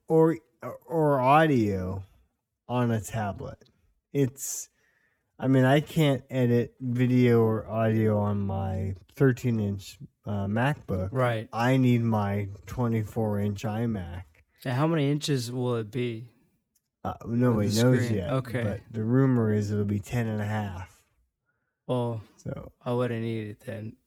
or or audio on a tablet. It's, I mean, I can't edit video or audio on my 13 inch uh, MacBook. Right. I need my 24 inch iMac. And how many inches will it be? Uh, nobody knows yet okay. but the rumor is it'll be 10 and oh well, so i wouldn't need it then